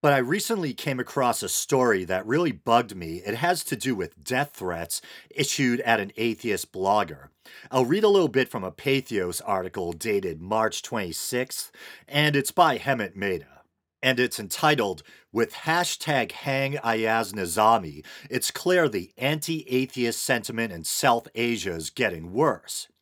but i recently came across a story that really bugged me it has to do with death threats issued at an atheist blogger i'll read a little bit from a pathos article dated march 26th and it's by hemet Mehta. and it's entitled with hashtag hang Ayaz Nizami, it's clear the anti-atheist sentiment in south asia is getting worse